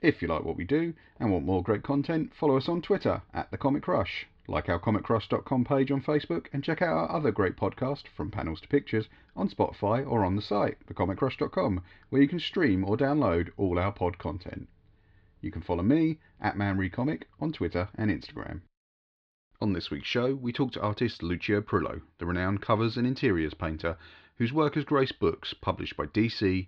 If you like what we do and want more great content, follow us on Twitter at The Comic Crush. Like our comiccrush.com page on Facebook and check out our other great podcast, From Panels to Pictures, on Spotify or on the site, TheComicCrush.com, where you can stream or download all our pod content. You can follow me, at ManRecomic, on Twitter and Instagram. On this week's show, we talk to artist Lucio Prullo, the renowned covers and interiors painter, whose work has graced books published by DC,